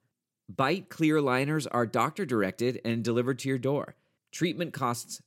Bite clear liners are doctor directed and delivered to your door. Treatment costs